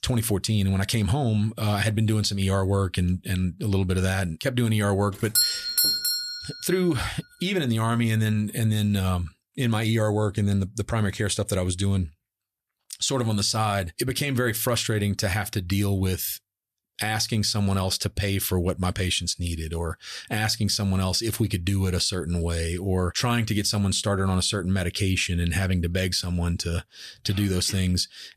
and when i came home uh, i had been doing some er work and and a little bit of that and kept doing er work but through even in the army and then and then um in my ER work and then the, the primary care stuff that I was doing, sort of on the side, it became very frustrating to have to deal with. Asking someone else to pay for what my patients needed or asking someone else if we could do it a certain way or trying to get someone started on a certain medication and having to beg someone to to do those things.